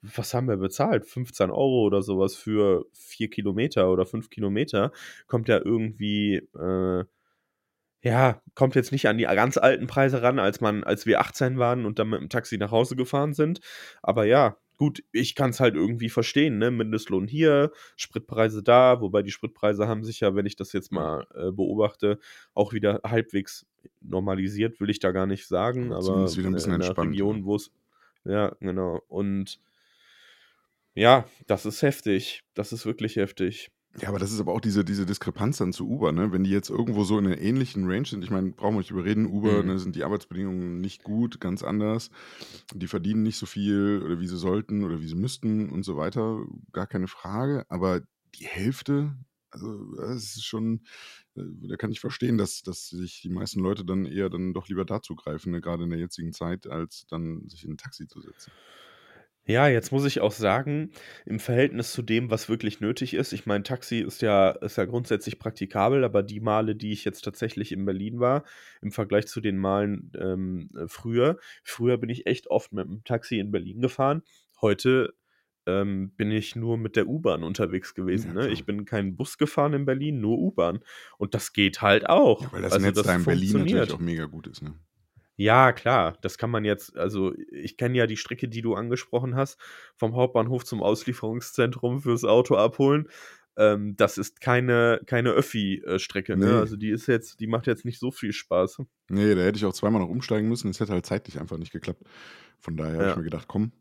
was haben wir bezahlt, 15 Euro oder sowas für 4 Kilometer oder 5 Kilometer, kommt ja irgendwie äh ja, kommt jetzt nicht an die ganz alten Preise ran, als man, als wir 18 waren und dann mit dem Taxi nach Hause gefahren sind, aber ja. Gut, ich kann es halt irgendwie verstehen, ne? Mindestlohn hier, Spritpreise da, wobei die Spritpreise haben sich ja, wenn ich das jetzt mal äh, beobachte, auch wieder halbwegs normalisiert, will ich da gar nicht sagen, das aber in, in der wo es, ja genau und ja, das ist heftig, das ist wirklich heftig. Ja, aber das ist aber auch diese, diese Diskrepanz dann zu Uber, ne? Wenn die jetzt irgendwo so in einer ähnlichen Range sind, ich meine, brauchen wir nicht überreden, Uber, mhm. ne, sind die Arbeitsbedingungen nicht gut, ganz anders. Die verdienen nicht so viel oder wie sie sollten oder wie sie müssten und so weiter, gar keine Frage. Aber die Hälfte, also es ist schon, da kann ich verstehen, dass, dass sich die meisten Leute dann eher dann doch lieber dazugreifen, ne? gerade in der jetzigen Zeit, als dann sich in ein Taxi zu setzen. Ja, jetzt muss ich auch sagen, im Verhältnis zu dem, was wirklich nötig ist, ich meine, Taxi ist ja, ist ja grundsätzlich praktikabel, aber die Male, die ich jetzt tatsächlich in Berlin war, im Vergleich zu den Malen ähm, früher, früher bin ich echt oft mit dem Taxi in Berlin gefahren, heute ähm, bin ich nur mit der U-Bahn unterwegs gewesen. Ja, ne? Ich bin keinen Bus gefahren in Berlin, nur U-Bahn. Und das geht halt auch. Ja, weil das Netz also, da in Berlin natürlich auch mega gut ist, ne? Ja, klar, das kann man jetzt. Also ich kenne ja die Strecke, die du angesprochen hast, vom Hauptbahnhof zum Auslieferungszentrum fürs Auto abholen. Ähm, das ist keine, keine Öffi-Strecke, nee. ne? Also die ist jetzt, die macht jetzt nicht so viel Spaß. Nee, da hätte ich auch zweimal noch umsteigen müssen, es hätte halt zeitlich einfach nicht geklappt. Von daher ja. habe ich mir gedacht, komm,